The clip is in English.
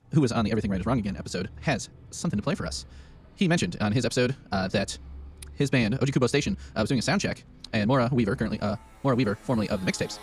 who was on the Everything Right Is Wrong Again episode, has something to play for us. He mentioned on his episode uh, that his band Kubo Station uh, was doing a sound check, and Mora Weaver currently. Uh, Maura Weaver, formerly of the mixtapes,